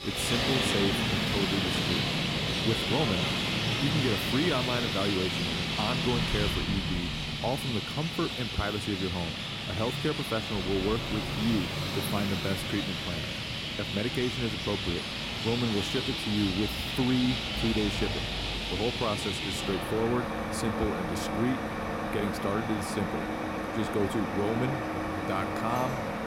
It's simple, safe, and totally discreet. With Roman, you can get a free online evaluation and an ongoing care for ED, all from the comfort and privacy of your home. A healthcare professional will work with you to find the best treatment plan. If medication is appropriate, Roman will ship it to you with free two day shipping. The whole process is straightforward, simple, and discreet. Getting started is simple. Just go to Roman.com